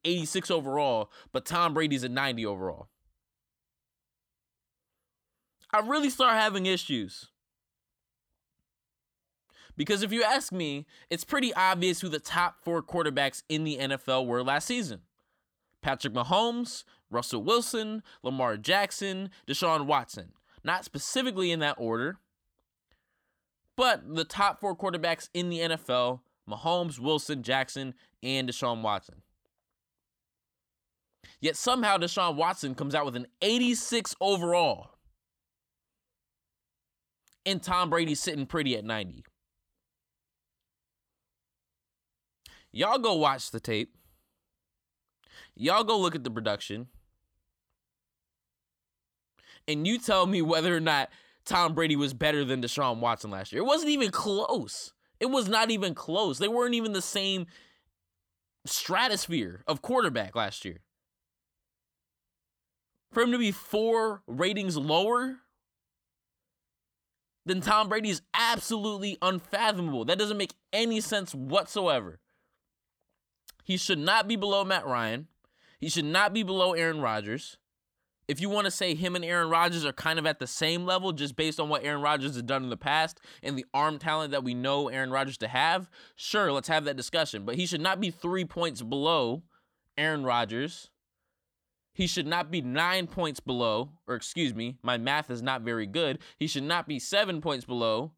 86 overall but Tom Brady's at 90 overall I really start having issues. Because if you ask me, it's pretty obvious who the top four quarterbacks in the NFL were last season Patrick Mahomes, Russell Wilson, Lamar Jackson, Deshaun Watson. Not specifically in that order, but the top four quarterbacks in the NFL Mahomes, Wilson, Jackson, and Deshaun Watson. Yet somehow Deshaun Watson comes out with an 86 overall. And Tom Brady sitting pretty at 90. Y'all go watch the tape. Y'all go look at the production. And you tell me whether or not Tom Brady was better than Deshaun Watson last year. It wasn't even close. It was not even close. They weren't even the same stratosphere of quarterback last year. For him to be four ratings lower. Then Tom Brady is absolutely unfathomable. That doesn't make any sense whatsoever. He should not be below Matt Ryan. He should not be below Aaron Rodgers. If you want to say him and Aaron Rodgers are kind of at the same level, just based on what Aaron Rodgers has done in the past and the arm talent that we know Aaron Rodgers to have, sure, let's have that discussion. But he should not be three points below Aaron Rodgers. He should not be nine points below, or excuse me, my math is not very good. He should not be seven points below